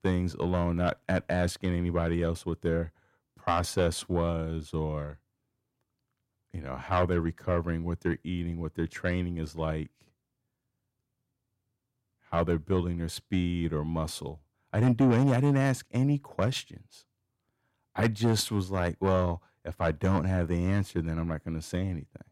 things alone, not at asking anybody else what their process was or you know how they're recovering, what they're eating, what their training is like, how they're building their speed or muscle. I didn't do any, I didn't ask any questions. I just was like, well, if I don't have the answer, then I'm not going to say